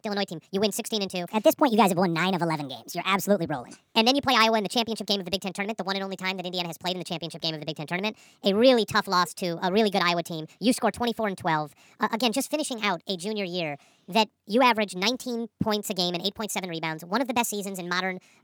illinois team you win 16 and 2 at this point you guys have won 9 of 11 games you're absolutely rolling and then you play iowa in the championship game of the big ten tournament the one and only time that indiana has played in the championship game of the big ten tournament a really tough loss to a really good iowa team you score 24 and 12 uh, again, just finishing out a junior year, that you average 19 points a game and 8.7 rebounds, one of the best seasons in modern